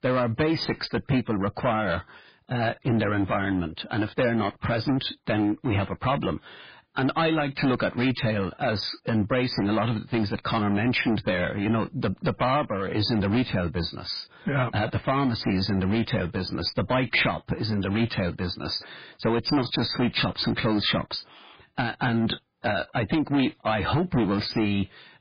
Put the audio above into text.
There are basics that people require uh, in their environment. And if they're not present, then we have a problem. And I like to look at retail as embracing a lot of the things that Connor mentioned there. You know, the, the barber is in the retail business. Yeah. Uh, the pharmacy is in the retail business. The bike shop is in the retail business. So it's not just sweet shops and clothes shops. Uh, and uh, I think we, I hope we will see